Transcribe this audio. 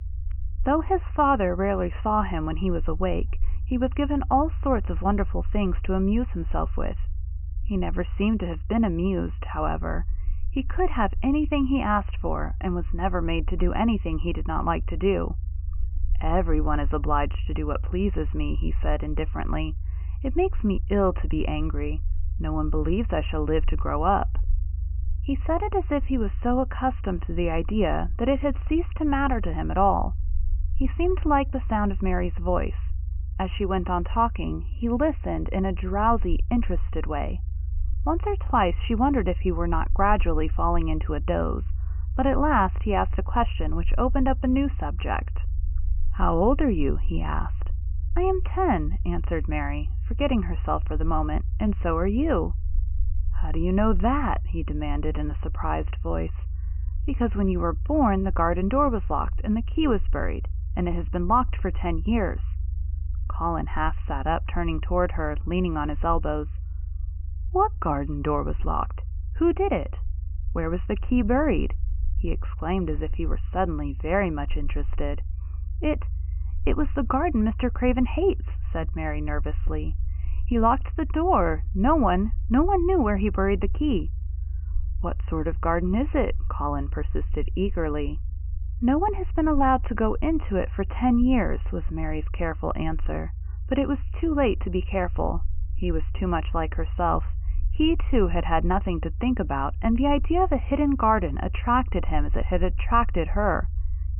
though his father rarely saw him when he was awake he was given all sorts of wonderful things to amuse himself with he never seemed to have been amused however he could have anything he asked for and was never made to do anything he did not like to do. everyone is obliged to do what pleases me he said indifferently it makes me ill to be angry no one believes i shall live to grow up he said it as if he was so accustomed to the idea that it had ceased to matter to him at all he seemed to like the sound of mary's voice as she went on talking he listened in a drowsy interested way once or twice she wondered if he were not gradually falling into a doze but at last he asked a question which opened up a new subject how old are you he asked. I am ten, answered Mary, forgetting herself for the moment, and so are you. How do you know that? he demanded in a surprised voice. Because when you were born, the garden door was locked and the key was buried, and it has been locked for ten years. Colin half sat up, turning toward her, leaning on his elbows. What garden door was locked? Who did it? Where was the key buried? he exclaimed, as if he were suddenly very much interested. It. It was the garden Mr. Craven hates, said Mary nervously. He locked the door. No one, no one knew where he buried the key. What sort of garden is it? Colin persisted eagerly. No one has been allowed to go into it for ten years, was Mary's careful answer. But it was too late to be careful. He was too much like herself. He, too, had had nothing to think about, and the idea of a hidden garden attracted him as it had attracted her.